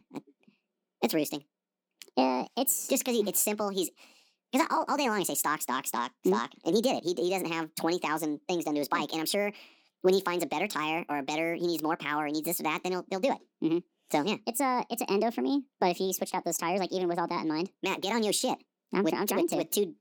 it's roosting uh, it's just because it's simple he's because all, all day long I say stock stock stock. Stock mm-hmm. and he did it. He he doesn't have twenty thousand things done to his bike, yeah. and I'm sure when he finds a better tire or a better, he needs more power. He needs this or that. Then he'll he'll do it. Mm-hmm. So yeah, it's a it's an endo for me. But if he switched out those tires, like even with all that in mind, Matt, get on your shit. I'm, with, tr- I'm trying with, to with two